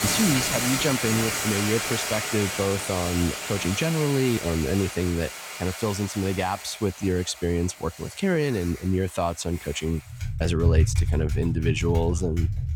Sue's, have you jump in with you know your perspective both on coaching generally, on anything that kind of fills in some of the gaps with your experience working with Karen and, and your thoughts on coaching as it relates to kind of individuals and